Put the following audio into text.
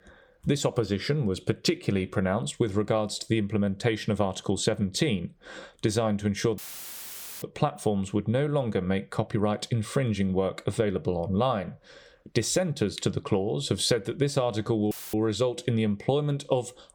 This opposition was particularly pronounced with regards to the implementation of Article 17, designed to ensure that platforms would no longer make copyright infringing work available online dissenters to the clause have said that this article will result in the employment of